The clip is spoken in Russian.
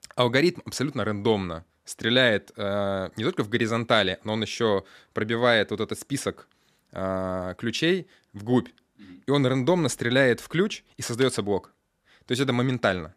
алгоритм абсолютно рандомно стреляет э, не только в горизонтали, но он еще пробивает вот этот список э, ключей в губь. И он рандомно стреляет в ключ и создается блок. То есть это моментально.